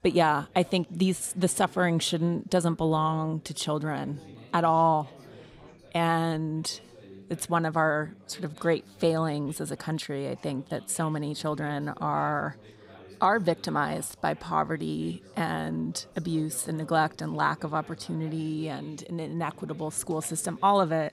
But yeah, I think these the suffering shouldn't doesn't belong to children at all. And it's one of our sort of great failings as a country. I think that so many children are, are victimized by poverty and abuse and neglect and lack of opportunity and an inequitable school system, all of it.